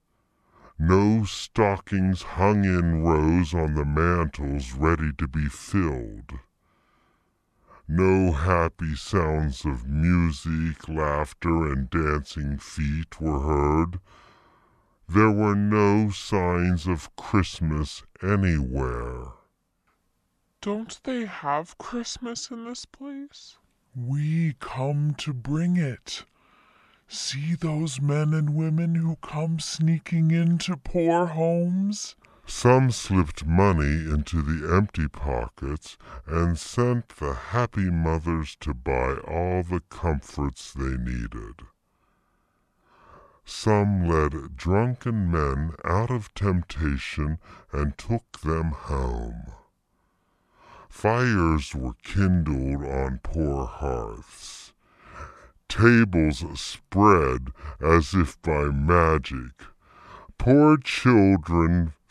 no stockings hung in rows on the mantels ready to be filled. No happy sounds of music, laughter, and dancing feet were heard. There were no signs of Christmas anywhere. Don't they have Christmas in this place? We come to bring it. See those men and women who come sneaking into poor homes? Some slipped money into the empty pockets and sent the happy mothers to buy all the comforts they needed. Some led drunken men out of temptation and took them home. Fires were kindled on poor hearths, tables spread as if by magic. Poor children